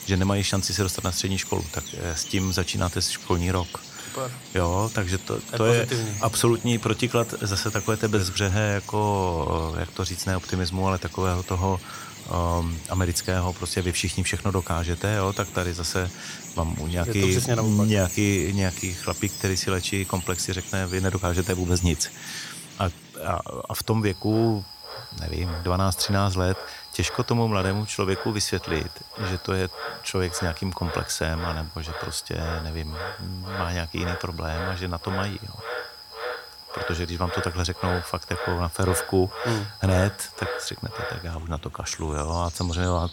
že nemají šanci se dostat na střední školu, tak s tím začínáte školní rok. Super. Jo, Takže to, to, je, to je absolutní protiklad zase takové té bezbřehé jako jak to říct, ne optimismu, ale takového toho um, amerického, prostě vy všichni všechno dokážete, jo, tak tady zase vám nějaký, nějaký, nějaký chlapík, který si lečí komplexy, řekne, vy nedokážete vůbec nic. A, a, a v tom věku, nevím, 12, 13 let, těžko tomu mladému člověku vysvětlit, že to je člověk s nějakým komplexem nebo že prostě, nevím, má nějaký jiný problém a že na to mají, jo. Protože když vám to takhle řeknou fakt jako na ferovku hmm. hned, tak řeknete, tak já už na to kašlu, jo. A samozřejmě